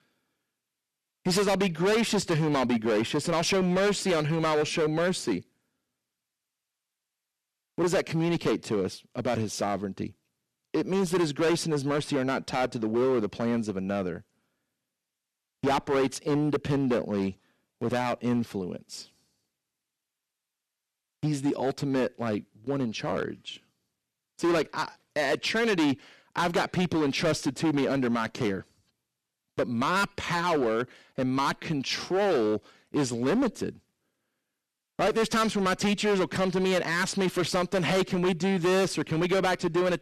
He says, I'll be gracious to whom I'll be gracious, and I'll show mercy on whom I will show mercy. What does that communicate to us about his sovereignty? it means that his grace and his mercy are not tied to the will or the plans of another he operates independently without influence he's the ultimate like one in charge see like I, at trinity i've got people entrusted to me under my care but my power and my control is limited Right? There's times where my teachers will come to me and ask me for something. Hey, can we do this? Or can we go back to doing it